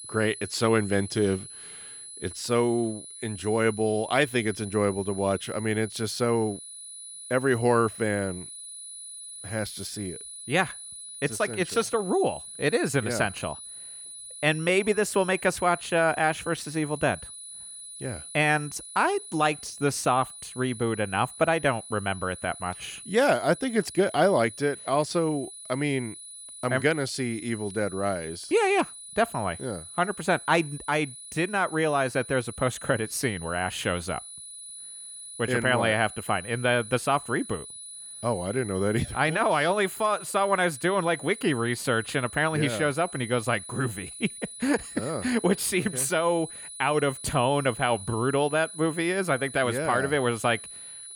great. It's so inventive. It's so enjoyable. I think it's enjoyable to watch. I mean, it's just so every horror fan has to see it yeah it's, it's like it's just a rule it is an yeah. essential and maybe this will make us watch uh, ash versus evil dead yeah and i liked the soft reboot enough but i don't remember it that much yeah i think it's good i liked it also i mean i'm, I'm going to see evil dead rise yeah yeah definitely yeah 100% i i did not realize that there's a post credit scene where ash shows up which in apparently what? i have to find in the the soft reboot oh i didn't know that either i know i only f- saw when i was doing like wiki research and apparently yeah. he shows up and he goes like groovy oh. which seems okay. so out of tone of how brutal that movie is i think that was yeah. part of it was like